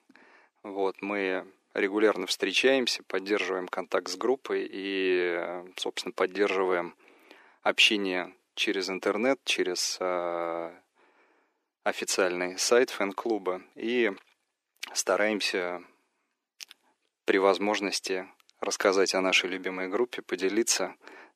Вот мы... Регулярно встречаемся, поддерживаем контакт с группой и, собственно, поддерживаем общение через интернет, через официальный сайт фэн-клуба. И стараемся при возможности рассказать о нашей любимой группе, поделиться